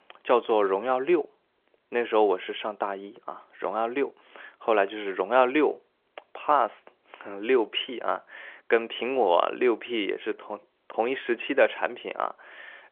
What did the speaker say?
叫做荣耀六，那时候我是上大一啊。荣耀六，后来就是荣耀六 Plus 六 P 啊，跟苹果六 P 也是同同一时期的产品啊。